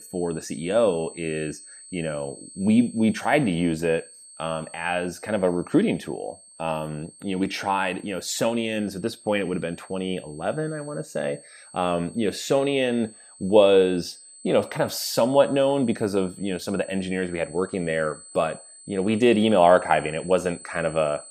for the CEO is, you know, we we tried to use it um, as kind of a recruiting tool. Um, you know, we tried. You know, Sonian. So at this point, it would have been twenty eleven. I want to say. Um, you know, Sonian was you know kind of somewhat known because of you know some of the engineers we had working there. But you know, we did email archiving. It wasn't kind of a